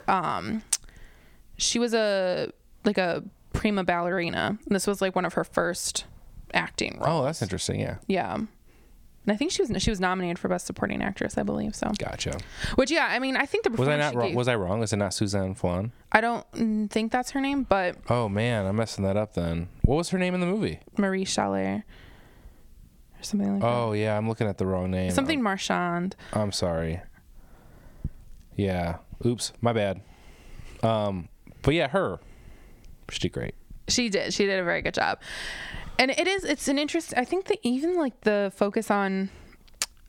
um she was a like a prima ballerina and this was like one of her first acting roles. oh that's interesting yeah yeah and I think she was she was nominated for best supporting actress, I believe, so. Gotcha. Which yeah, I mean, I think the performance was I not she wrong, gave, was I wrong? Is it not Suzanne Fuan? I don't think that's her name, but Oh man, I'm messing that up then. What was her name in the movie? Marie Schaller Or something like oh, that. Oh yeah, I'm looking at the wrong name. Something though. Marchand. I'm sorry. Yeah. Oops, my bad. Um but yeah, her. She did great. She did she did a very good job and it is, it's an interest, i think that even like the focus on